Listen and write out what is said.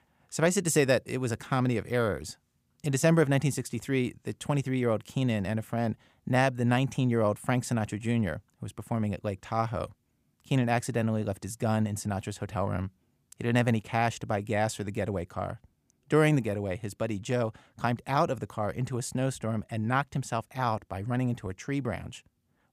suffice it to say that it was a comedy of errors in december of 1963 the 23 year old keenan and a friend nabbed the 19 year old frank sinatra jr. who was performing at lake tahoe keenan accidentally left his gun in sinatra's hotel room he didn't have any cash to buy gas for the getaway car during the getaway his buddy joe climbed out of the car into a snowstorm and knocked himself out by running into a tree branch.